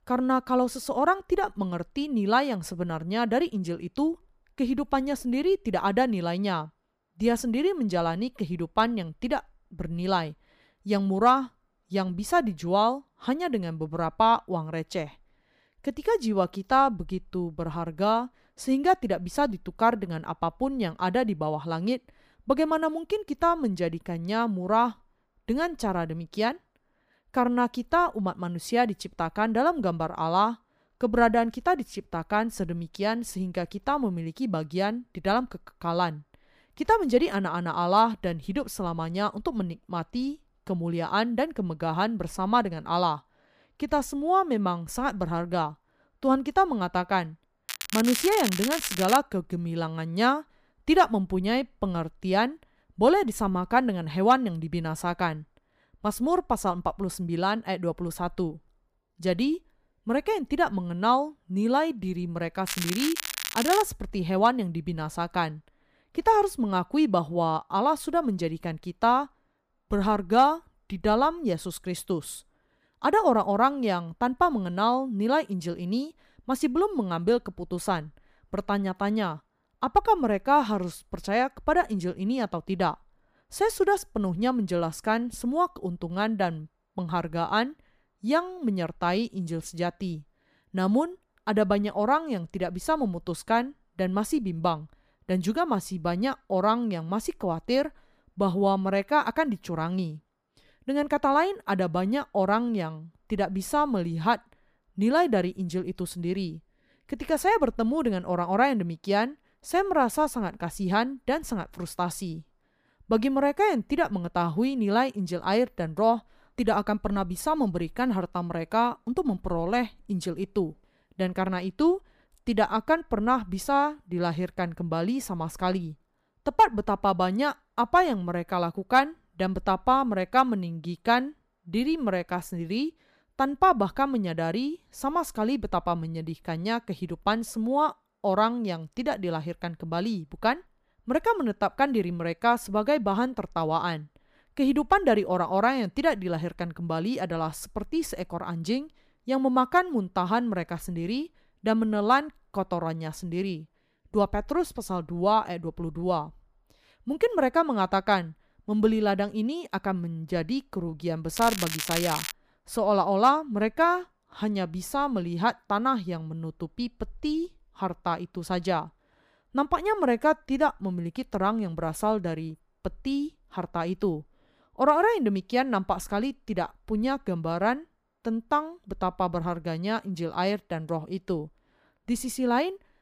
Karena kalau seseorang tidak mengerti nilai yang sebenarnya dari injil itu, kehidupannya sendiri tidak ada nilainya. Dia sendiri menjalani kehidupan yang tidak bernilai, yang murah, yang bisa dijual hanya dengan beberapa uang receh. Ketika jiwa kita begitu berharga sehingga tidak bisa ditukar dengan apapun yang ada di bawah langit, bagaimana mungkin kita menjadikannya murah? Dengan cara demikian. Karena kita, umat manusia, diciptakan dalam gambar Allah, keberadaan kita diciptakan sedemikian sehingga kita memiliki bagian di dalam kekekalan. Kita menjadi anak-anak Allah dan hidup selamanya untuk menikmati kemuliaan dan kemegahan bersama dengan Allah. Kita semua memang sangat berharga. Tuhan kita mengatakan, manusia yang dengan segala kegemilangannya tidak mempunyai pengertian boleh disamakan dengan hewan yang dibinasakan. Masmur pasal 49 ayat 21. Jadi, mereka yang tidak mengenal nilai diri mereka sendiri adalah seperti hewan yang dibinasakan. Kita harus mengakui bahwa Allah sudah menjadikan kita berharga di dalam Yesus Kristus. Ada orang-orang yang tanpa mengenal nilai Injil ini masih belum mengambil keputusan. Pertanyaannya, tanya apakah mereka harus percaya kepada Injil ini atau tidak? Saya sudah sepenuhnya menjelaskan semua keuntungan dan penghargaan yang menyertai Injil sejati. Namun, ada banyak orang yang tidak bisa memutuskan dan masih bimbang, dan juga masih banyak orang yang masih khawatir bahwa mereka akan dicurangi. Dengan kata lain, ada banyak orang yang tidak bisa melihat nilai dari Injil itu sendiri. Ketika saya bertemu dengan orang-orang yang demikian, saya merasa sangat kasihan dan sangat frustasi. Bagi mereka yang tidak mengetahui nilai injil air dan roh, tidak akan pernah bisa memberikan harta mereka untuk memperoleh injil itu, dan karena itu tidak akan pernah bisa dilahirkan kembali sama sekali. Tepat betapa banyak apa yang mereka lakukan dan betapa mereka meninggikan diri mereka sendiri tanpa bahkan menyadari sama sekali betapa menyedihkannya kehidupan semua orang yang tidak dilahirkan kembali, bukan? Mereka menetapkan diri mereka sebagai bahan tertawaan. Kehidupan dari orang-orang yang tidak dilahirkan kembali adalah seperti seekor anjing yang memakan muntahan mereka sendiri dan menelan kotorannya sendiri. 2 Petrus pasal 2 ayat e 22. Mungkin mereka mengatakan, "Membeli ladang ini akan menjadi kerugian besar bagi saya." Seolah-olah mereka hanya bisa melihat tanah yang menutupi peti harta itu saja. Nampaknya mereka tidak memiliki terang yang berasal dari peti harta itu. Orang-orang yang demikian nampak sekali tidak punya gambaran tentang betapa berharganya Injil air dan roh itu. Di sisi lain,